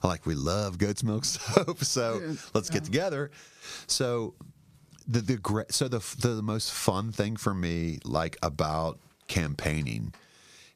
I'm like we love goat's milk soap so let's get together so the the, so the the most fun thing for me like about campaigning